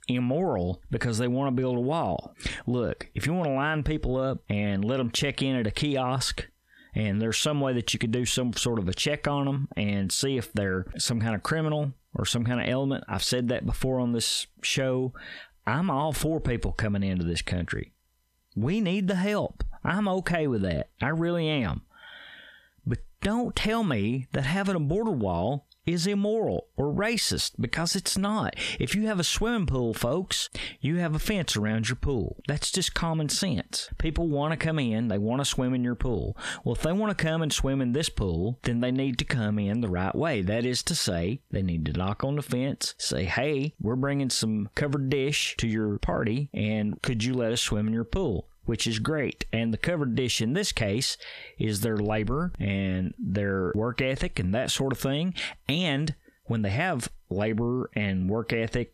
immoral, because they want to build a wall. Look, if you want to line people up and let them check in at a kiosk, and there's some way that you could do some sort of a check on them and see if they're some kind of criminal or some kind of element. I've said that before on this show. I'm all for people coming into this country. We need the help. I'm okay with that. I really am. But don't tell me that having a border wall. Is immoral or racist because it's not. If you have a swimming pool, folks, you have a fence around your pool. That's just common sense. People want to come in, they want to swim in your pool. Well, if they want to come and swim in this pool, then they need to come in the right way. That is to say, they need to knock on the fence, say, hey, we're bringing some covered dish to your party, and could you let us swim in your pool? Which is great. And the covered dish in this case, is their labor and their work ethic and that sort of thing, and when they have labor and work ethic